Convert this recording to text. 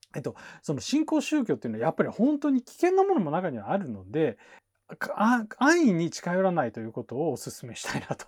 えっと、その信仰宗教っていうのはやっぱり本当に危険なものも中にはあるので、あ安易に近寄らないということをお勧めしたいなと